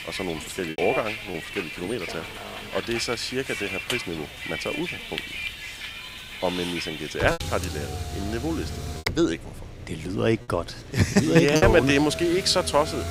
og så nogle forskellige årgang, nogle forskellige kilometertal. Og det er så cirka det her prisniveau man tager udgangspunkt i. Og med Nissan GT-R har de lavet en niveauliste. Jeg ved ikke hvorfor. Det lyder ikke godt. Det lyder ikke ja, nogen. men det er måske ikke så tosset